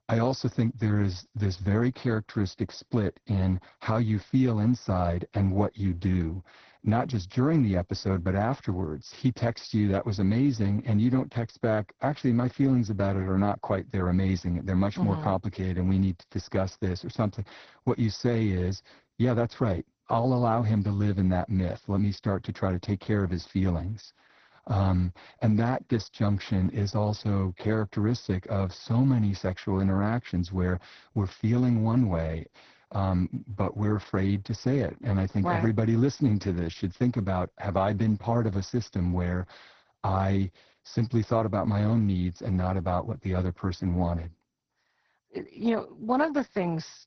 I also think there is this very characteristic split in how you feel inside and what you do, not just during the episode, but afterwards. He texts you, that was amazing. And you don't text back, actually, my feelings about it are not quite, they're amazing. They're much mm-hmm. more complicated and we need to discuss this or something. What you say is, yeah, that's right. I'll allow him to live in that myth. Let me start to try to take care of his feelings. Um and that disjunction is also characteristic of so many sexual interactions where we're feeling one way, um, but we're afraid to say it. And I think right. everybody listening to this should think about: Have I been part of a system where I simply thought about my own needs and not about what the other person wanted? You know, one of the things